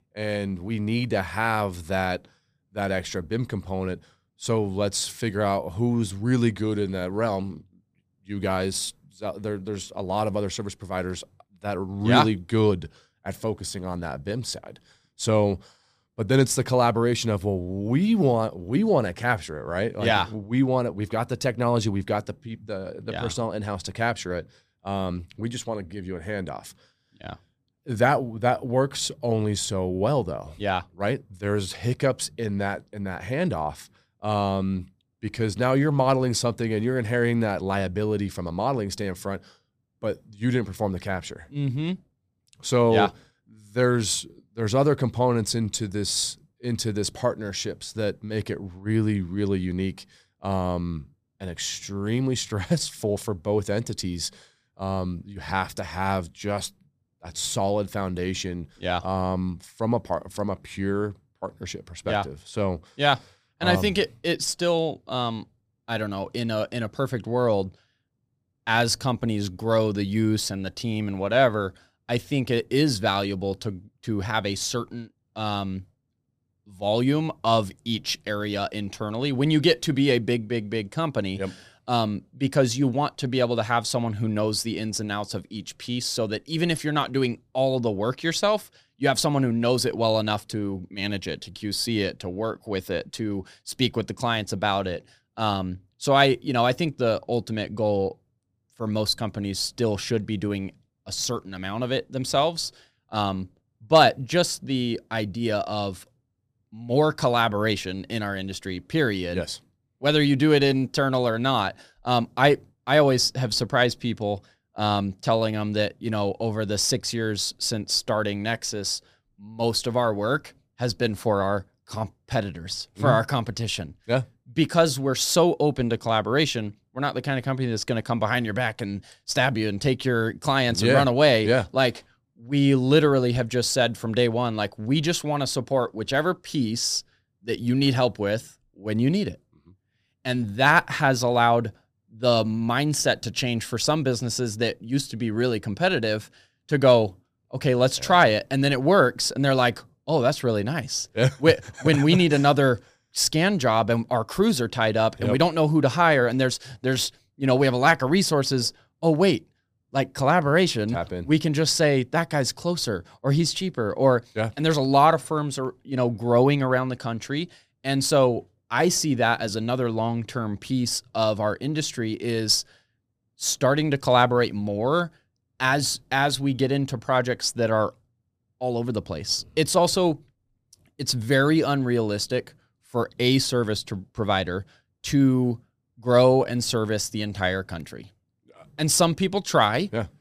and we need to have that that extra BIM component. So let's figure out who's really good in that realm. You guys, there, there's a lot of other service providers that are really yeah. good at focusing on that BIM side. So." But then it's the collaboration of well, we want we want to capture it, right? Like yeah. We want it, We've got the technology. We've got the peep, the, the yeah. personnel in house to capture it. Um, we just want to give you a handoff. Yeah. That that works only so well though. Yeah. Right. There's hiccups in that in that handoff um, because now you're modeling something and you're inheriting that liability from a modeling standpoint, but you didn't perform the capture. Hmm. So yeah. there's. There's other components into this into this partnerships that make it really, really unique um, and extremely stressful for both entities. Um, you have to have just that solid foundation, yeah. um, from a part from a pure partnership perspective. Yeah. so yeah, and um, I think it's it still, um, I don't know, in a in a perfect world, as companies grow the use and the team and whatever. I think it is valuable to to have a certain um, volume of each area internally when you get to be a big, big, big company, yep. um, because you want to be able to have someone who knows the ins and outs of each piece, so that even if you're not doing all of the work yourself, you have someone who knows it well enough to manage it, to QC it, to work with it, to speak with the clients about it. Um, so I, you know, I think the ultimate goal for most companies still should be doing. A certain amount of it themselves, um, but just the idea of more collaboration in our industry, period. Yes, whether you do it internal or not. Um, I, I always have surprised people um, telling them that you know, over the six years since starting Nexus, most of our work has been for our competitors, mm-hmm. for our competition. Yeah. Because we're so open to collaboration, we're not the kind of company that's going to come behind your back and stab you and take your clients and yeah. run away. Yeah. Like, we literally have just said from day one, like, we just want to support whichever piece that you need help with when you need it. Mm-hmm. And that has allowed the mindset to change for some businesses that used to be really competitive to go, okay, let's yeah. try it. And then it works. And they're like, oh, that's really nice. Yeah. When we need another scan job and our crews are tied up and yep. we don't know who to hire and there's there's you know we have a lack of resources. Oh wait, like collaboration, we can just say that guy's closer or he's cheaper or yeah. and there's a lot of firms are you know growing around the country. And so I see that as another long term piece of our industry is starting to collaborate more as as we get into projects that are all over the place. It's also it's very unrealistic for a service to provider to grow and service the entire country, and some people try,